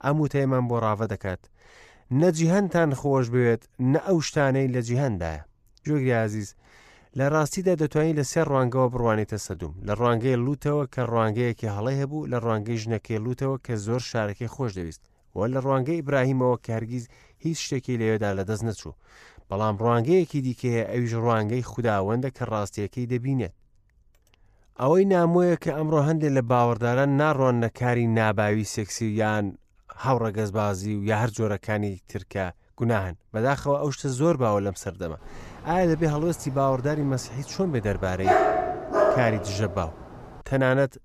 و تێمەم بۆ ڕوەە دەکات، نەجییهندان خۆش بوێت نە ئەو شتانەی لەجییهنداە، ج یازیز، ڕاستیدا دەتوانین لە سەر ڕاننگەوە بڕوانێتە سەدووم. لە ڕوانگەی لوتەوە کە ڕواننگەیەکی هەڵی هەبوو لە ڕانگەیش نەەکەی لوتەوە کە زۆر شارەکە خۆش دەویست و لە ڕانگەی ابرایمەوە کارگیز هیچ شتێکی لەێدا لە دەست نەچوو. بەڵام ڕاننگیکی دیکەهەیە ئەوش ڕانگەی خودداونندە کە ڕاستیەکەی دەبینێت. ئەوەی ناموە کە ئەمڕۆ هەندێک لە باوەدارانناڕوانەکاری نباوی سێکسیان هاوڕەگەز بازیزی و یار جۆرەکانی تررکا. گونااهن بەداخەوە ئەو شتە زۆر باوە لەم سەردەمە. ئایا دەبێ هەڵوستی باوەڕداری مەسحیت چۆن ب دەربارەی کاری دژە باو. تەنانەت